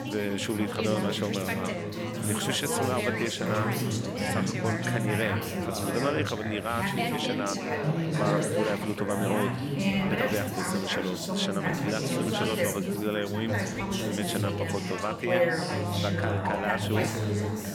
ושוב להתחבר למה שעומר אמר. אני חושב ש-24 תהיה שנה, בסך הכל כנראה, עוד קצת מוקדם להאריך, אבל נראה שהיא תהיה שנה טובה, אולי אפילו טובה מאוד. בטח ביחס ל-23, זו שנה מגילה, 23, לא רק בגלל האירועים, היא באמת שנה פחות טובה תהיה, בכלכלה שוב,